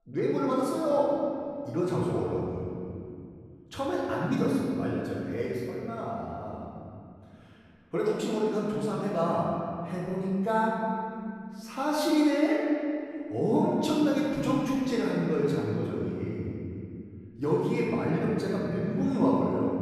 뇌물을 받았어요. 이런 상소가 올라온 거예요. 처음엔 안 믿었어, 말력제가 에이, 설마. 그래도 혹시 모르니까 한번 조사 한번 해봐. 해보니까 사실이네? 엄청나게 부정축제를 한 거예요. 장거정이. 여기에 만력제가 멘붕이 와버려요.